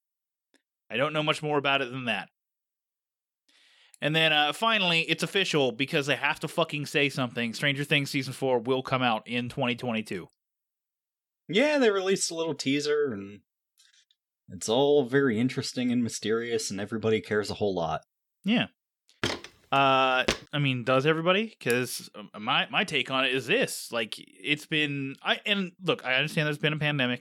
I don't know much more about it than that. And then uh, finally, it's official because they have to fucking say something. Stranger Things season four will come out in 2022. Yeah, they released a little teaser, and it's all very interesting and mysterious, and everybody cares a whole lot. Yeah, Uh, I mean, does everybody? Because my my take on it is this: like, it's been I and look, I understand there's been a